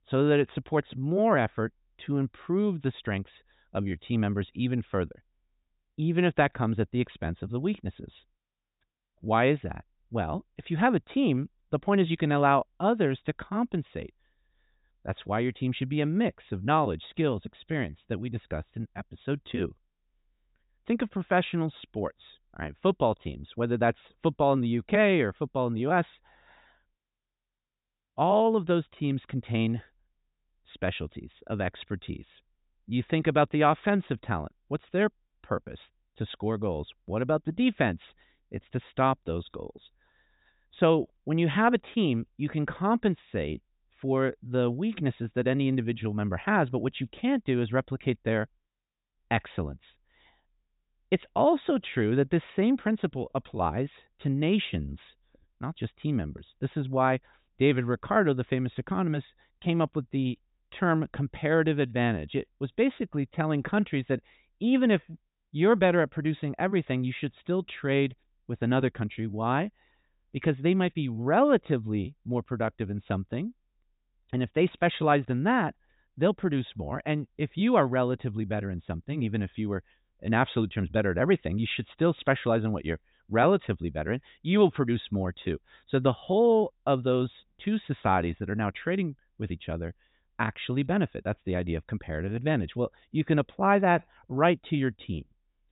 so that it supports more effort to improve the strengths of your team members even further, even if that comes at the expense of the weaknesses. Why is that? Well, if you have a team, the point is, you can allow others to compensate. That's why your team should be a mix of knowledge, skills, experience that we discussed in episode two. Think of professional sports, all right, football teams, whether that's football in the UK or football in the US. All of those teams contain specialties of expertise. You think about the offensive talent what's their purpose to score goals? What about the defense? It's to stop those goals. So, when you have a team, you can compensate for the weaknesses that any individual member has, but what you can't do is replicate their excellence. It's also true that this same principle applies to nations, not just team members. This is why David Ricardo, the famous economist, came up with the term comparative advantage. It was basically telling countries that even if you're better at producing everything, you should still trade with another country. Why? because they might be relatively more productive in something and if they specialized in that they'll produce more and if you are relatively better in something even if you were in absolute terms better at everything you should still specialize in what you're relatively better in you will produce more too so the whole of those two societies that are now trading with each other actually benefit that's the idea of comparative advantage well you can apply that right to your team